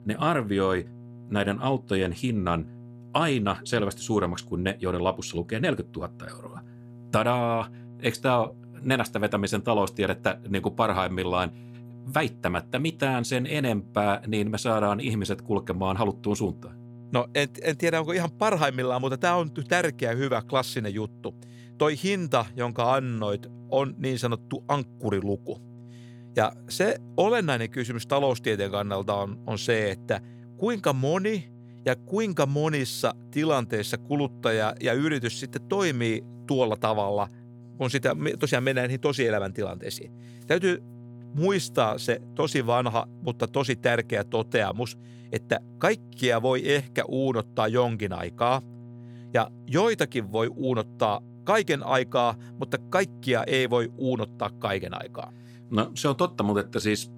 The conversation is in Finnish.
ne arvioi näiden autojen hinnan aina selvästi suuremmaksi kuin ne, joiden lapussa lukee 40 000 euroa. Tadaa! Eikö tämä ole nenästä vetämisen taloustiedettä niin kuin parhaimmillaan? Väittämättä mitään sen enempää, niin me saadaan ihmiset kulkemaan haluttuun suuntaan. No en, en, tiedä, onko ihan parhaimmillaan, mutta tämä on tärkeä, hyvä, klassinen juttu. Toi hinta, jonka annoit, on niin sanottu ankkuriluku. Ja se olennainen kysymys taloustieteen kannalta on, on, se, että kuinka moni ja kuinka monissa tilanteissa kuluttaja ja yritys sitten toimii tuolla tavalla, kun sitä tosiaan mennään niihin tosi elävän tilanteisiin. Täytyy muistaa se tosi vanha, mutta tosi tärkeä toteamus, että kaikkia voi ehkä uunottaa jonkin aikaa ja joitakin voi uunottaa kaiken aikaa, mutta kaikkia ei voi uunottaa kaiken aikaa. No, se on totta, mutta että siis